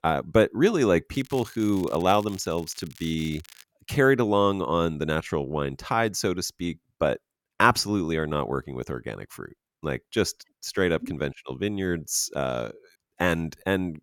but really, like people who allow themselves to be carried along on the natural wine tide, so to speak, but absolutely are not working with organic fruit, like just straight up conventional vineyards. Uh, and and